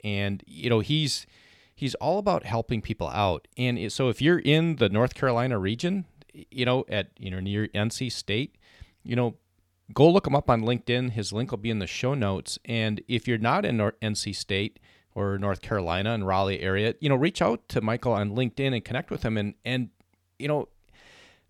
and you know, he's he's all about helping people out. And so, if you're in the North Carolina region, you know, at you know near NC State, you know. Go look him up on LinkedIn, his link will be in the show notes, and if you're not in NC State or North Carolina and Raleigh area, you know, reach out to Michael on LinkedIn and connect with him and and you know,